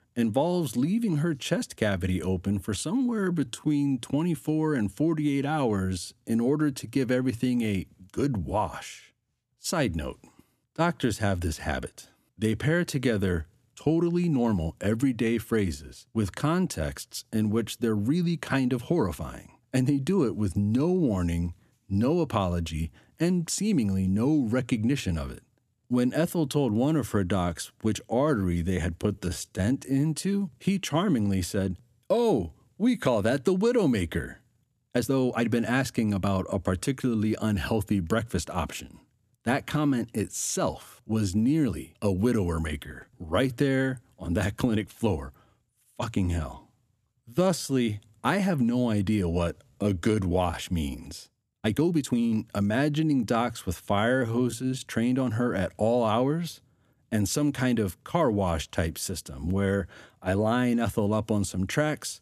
involves leaving her chest cavity open for somewhere between 24 and 48 hours in order to give everything a good wash. Side note. Doctors have this habit. They pair together totally normal everyday phrases with contexts in which they're really kind of horrifying. And they do it with no warning, no apology, and seemingly no recognition of it. When Ethel told one of her docs which artery they had put the stent into, he charmingly said, Oh, we call that the widow maker. As though I'd been asking about a particularly unhealthy breakfast option that comment itself was nearly a widower maker right there on that clinic floor fucking hell. thusly i have no idea what a good wash means i go between imagining docks with fire hoses trained on her at all hours and some kind of car wash type system where i line ethel up on some tracks